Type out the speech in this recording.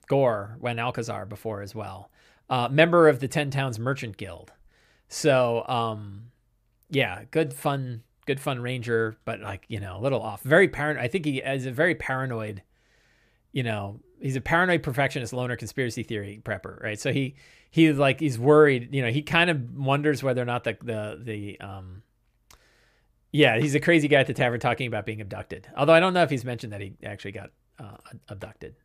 Gore when Alcazar before as well. Uh, member of the Ten Towns Merchant Guild. So, um... Yeah, good fun, good fun ranger, but like you know, a little off. Very paranoid. I think he is a very paranoid. You know, he's a paranoid perfectionist loner, conspiracy theory prepper, right? So he, he's like he's worried. You know, he kind of wonders whether or not the the the. Um, yeah, he's a crazy guy at the tavern talking about being abducted. Although I don't know if he's mentioned that he actually got uh, abducted.